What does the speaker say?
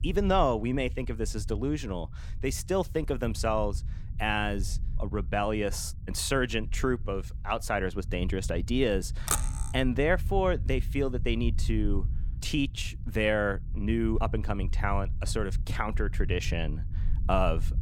even though we may think of this as delusional, they still think of themselves as a rebellious, insurgent troop of outsiders with dangerous ideas. And therefore, they feel that they need to teach their new up and coming talent a sort of counter tradition. Of